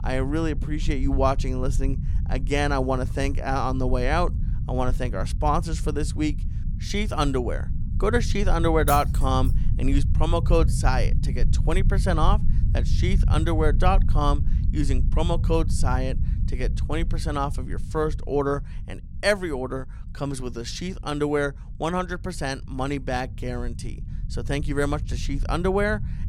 I really appreciate you watching and listening. Again, I want to thank uh, on the way out. I want to thank our sponsors for this week Sheath Underwear. Go to sheathunderwear.com and use promo code SIET to get 20% off. That's sheathunderwear.com using promo code SIET to get 20% off of your first order. And every order comes with a Sheath Underwear. 100% money back guarantee. So, thank you very much to Sheath Underwear,